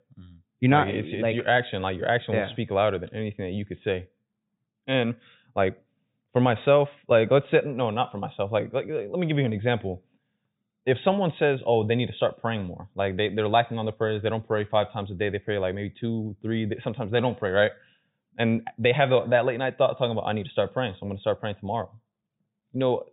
You're not. Like, it's, like, it's your action. Like, your action yeah. will speak louder than anything that you could say. And, like, for myself, like, let's say, no, not for myself. Like, like, like let me give you an example. If someone says, oh, they need to start praying more, like, they, they're lacking on the prayers, they don't pray five times a day, they pray like maybe two, three, sometimes they don't pray, right? And they have the, that late night thought talking about, I need to start praying, so I'm gonna start praying tomorrow. You know,